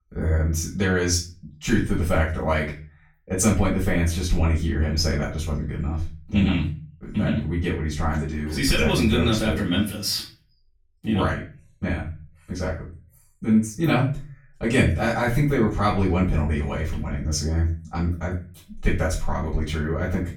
and there is truth to the fact that like at some point the fans just want to hear him say that just wasn't good enough mm-hmm. you know, mm-hmm. we get what he's trying to do he said it wasn't good enough but, after memphis you know? right yeah exactly and you know Again, I, I think they were probably one penalty away from winning this game. I'm, I think that's probably true. I think,